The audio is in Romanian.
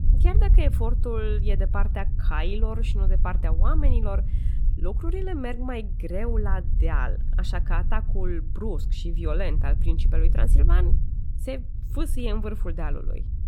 chiar dacă efortul e de partea cailor și nu de partea oamenilor, lucrurile merg mai greu la deal, așa că atacul brusc și violent al principelui Transilvan se fâsâie în vârful dealului.